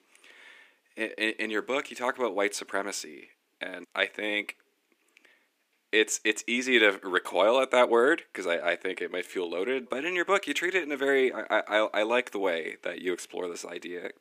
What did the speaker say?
in, in your book you talk about white supremacy and I think it's it's easy to recoil at that word because I, I think it might feel loaded. But in your book, you treat it in a very I, I I like the way that you explore this idea